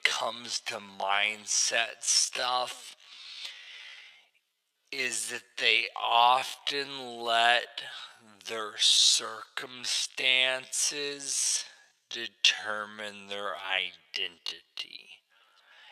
comes to mindset stuff, is that they often let their circumstances determine their identity.